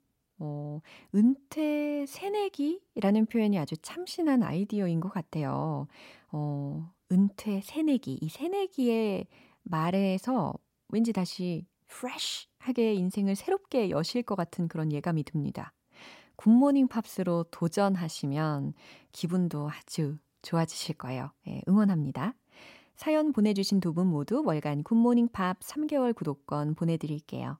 어, 은퇴 새내기? 라는 표현이 아주 참신한 아이디어인 것 같아요. 어, 은퇴 새내기. 이 새내기의 말에서 왠지 다시 fresh! 하게 인생을 새롭게 여실 것 같은 그런 예감이 듭니다. 굿모닝 팝스로 도전하시면 기분도 아주 좋아지실 거예요. 네, 응원합니다. 사연 보내주신 두분 모두 월간 굿모닝 팝 3개월 구독권 보내드릴게요.